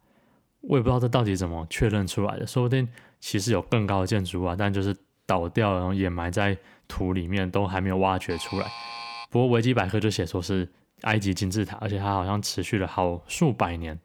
。我也不知道这到底怎么确认出来的，说不定其实有更高的建筑物啊，但就是。倒掉，然后掩埋在土里面，都还没有挖掘出来。不过维基百科就写说是埃及金字塔，而且它好像持续了好数百年